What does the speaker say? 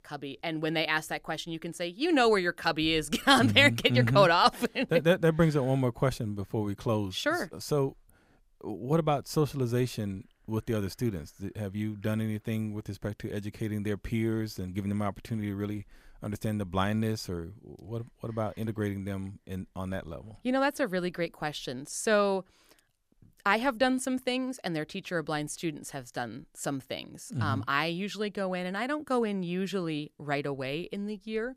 cubby. And when they ask that question, you can say, "You know where your cubby is? Get on mm-hmm, there, get mm-hmm. your coat off." that, that that brings up one more question before we close. Sure. So, what about socialization with the other students? Have you done anything with respect to educating their peers and giving them the opportunity to really understand the blindness, or what? What about integrating them in on that level? You know, that's a really great question. So. I have done some things, and their teacher of blind students has done some things. Mm-hmm. Um, I usually go in, and I don't go in usually right away in the year.